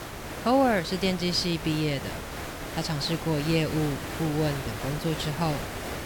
Howard 是电机系毕业的，他尝试过业务顾问等工作之后，